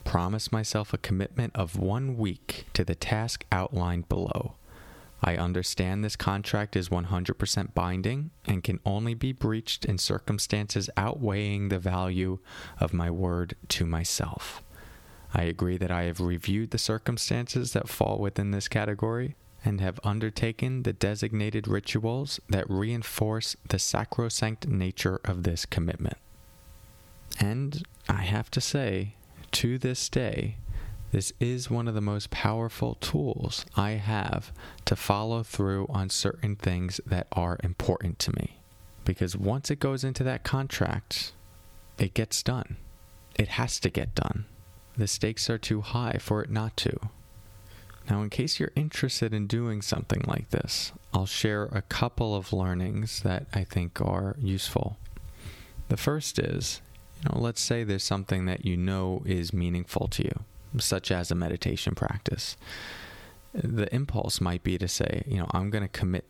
promise myself a commitment of one week to the task outlined below i understand this contract is one hundred percent binding and can only be breached in circumstances outweighing the value of my word to myself i agree that i have reviewed the circumstances that fall within this category. And have undertaken the designated rituals that reinforce the sacrosanct nature of this commitment. And I have to say, to this day, this is one of the most powerful tools I have to follow through on certain things that are important to me. Because once it goes into that contract, it gets done. It has to get done. The stakes are too high for it not to now in case you're interested in doing something like this i'll share a couple of learnings that i think are useful the first is you know, let's say there's something that you know is meaningful to you such as a meditation practice the impulse might be to say you know i'm going to commit